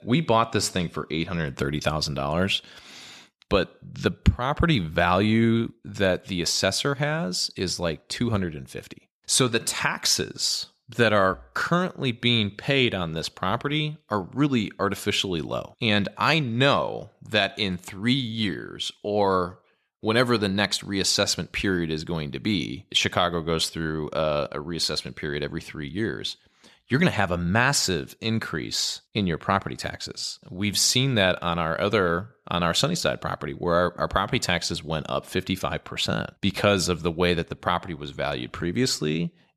we bought this thing for $830000 but the property value that the assessor has is like $250 so the taxes that are currently being paid on this property are really artificially low and i know that in three years or whenever the next reassessment period is going to be chicago goes through a, a reassessment period every three years you're going to have a massive increase in your property taxes. We've seen that on our other on our sunnyside property where our, our property taxes went up 55% because of the way that the property was valued previously